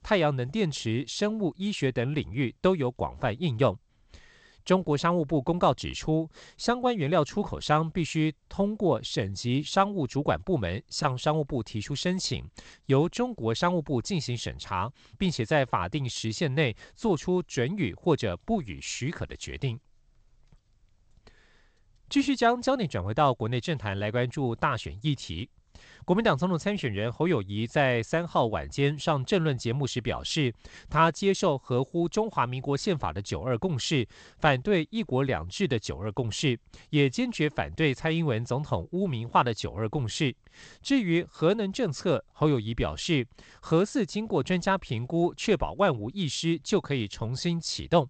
太阳能电池、生物医学等领域都有广泛应用。中国商务部公告指出，相关原料出口商必须通过省级商务主管部门向商务部提出申请，由中国商务部进行审查，并且在法定时限内做出准予或者不予许可的决定。继续将焦点转回到国内政坛，来关注大选议题。国民党总统参选人侯友谊在三号晚间上政论节目时表示，他接受合乎中华民国宪法的“九二共识”，反对“一国两制”的“九二共识”，也坚决反对蔡英文总统污名化的“九二共识”。至于核能政策，侯友谊表示，核四经过专家评估，确保万无一失，就可以重新启动